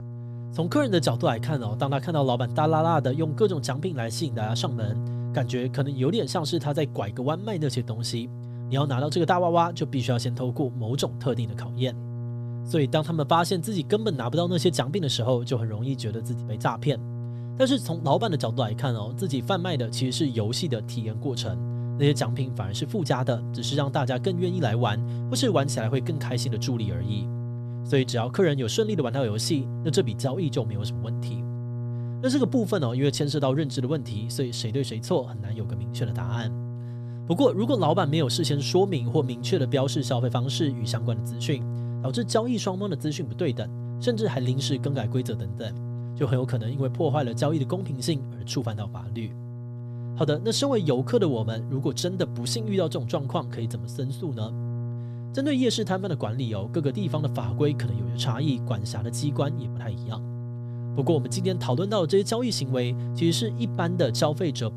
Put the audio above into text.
从客人的角度来看哦，当他看到老板大啦啦的用各种奖品来吸引大家上门，感觉可能有点像是他在拐个弯卖那些东西。你要拿到这个大娃娃，就必须要先透过某种特定的考验。所以，当他们发现自己根本拿不到那些奖品的时候，就很容易觉得自己被诈骗。但是，从老板的角度来看哦，自己贩卖的其实是游戏的体验过程，那些奖品反而是附加的，只是让大家更愿意来玩，或是玩起来会更开心的助力而已。所以，只要客人有顺利的玩到游戏，那这笔交易就没有什么问题。那这个部分呢、哦，因为牵涉到认知的问题，所以谁对谁错很难有个明确的答案。不过，如果老板没有事先说明或明确的标示消费方式与相关的资讯，导致交易双方的资讯不对等，甚至还临时更改规则等等，就很有可能因为破坏了交易的公平性而触犯到法律。好的，那身为游客的我们，如果真的不幸遇到这种状况，可以怎么申诉呢？针对夜市摊贩的管理哦，各个地方的法规可能有些差异，管辖的机关也不太一样。不过，我们今天讨论到的这些交易行为，其实是一般的消费者